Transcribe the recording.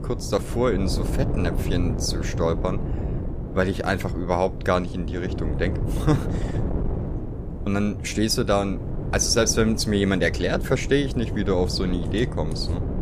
kurz davor, in so Fettnäpfchen zu stolpern, weil ich einfach überhaupt gar nicht in die Richtung denk. Und dann stehst du dann, also selbst wenn es mir jemand erklärt, verstehe ich nicht, wie du auf so eine Idee kommst. Ne?